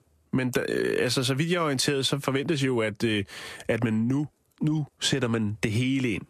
Men der, altså, så vidt jeg er orienteret, så forventes jo, at, at man nu, nu sætter man det hele ind.